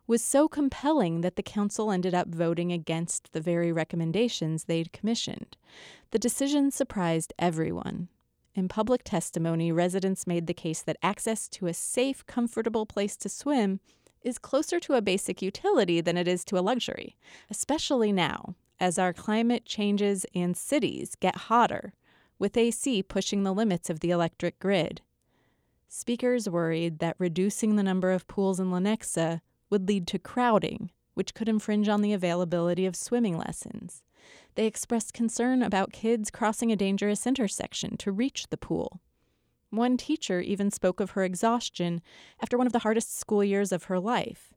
was so compelling that the council ended up voting against the very recommendations they'd commissioned. The decision surprised everyone. In public testimony, residents made the case that access to a safe, comfortable place to swim is closer to a basic utility than it is to a luxury, especially now, as our climate changes and cities get hotter. With AC pushing the limits of the electric grid. Speakers worried that reducing the number of pools in Lenexa would lead to crowding, which could infringe on the availability of swimming lessons. They expressed concern about kids crossing a dangerous intersection to reach the pool. One teacher even spoke of her exhaustion after one of the hardest school years of her life.